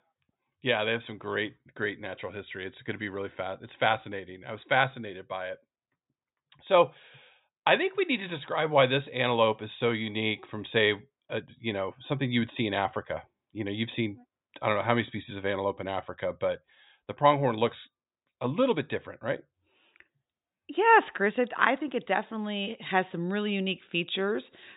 they have some great, great natural history. It's gonna be really fat. It's fascinating. I was fascinated by it. So, I think we need to describe why this antelope is so unique from, say. Uh, you know, something you would see in Africa. You know, you've seen, I don't know how many species of antelope in Africa, but the pronghorn looks a little bit different, right? Yes, Chris. It, I think it definitely has some really unique features